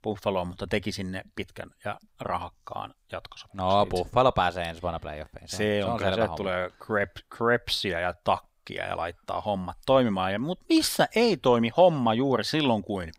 Buffalo, mutta teki sinne pitkän ja rahakkaan jatkossa. No apu. Buffalo pääsee ensin, pace, se, se on kyllä, selvä se, että tulee krepsiä ja takkia ja laittaa hommat toimimaan. Ja, mutta missä ei toimi homma juuri silloin kuin